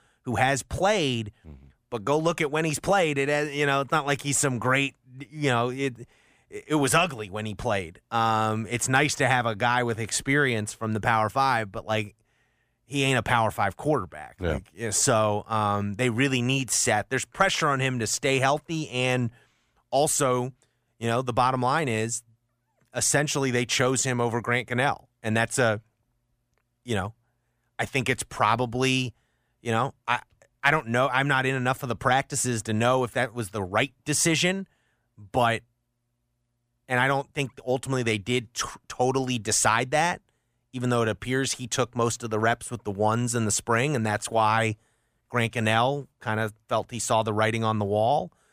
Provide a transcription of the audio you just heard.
who has played. Mm-hmm. But go look at when he's played. It, has, you know, it's not like he's some great. You know, it it was ugly when he played. Um, it's nice to have a guy with experience from the Power Five, but like he ain't a Power Five quarterback. Yeah. Like, so um, they really need Seth. There's pressure on him to stay healthy, and also, you know, the bottom line is essentially they chose him over Grant Canell and that's a you know i think it's probably you know i i don't know i'm not in enough of the practices to know if that was the right decision but and i don't think ultimately they did t- totally decide that even though it appears he took most of the reps with the ones in the spring and that's why grant canell kind of felt he saw the writing on the wall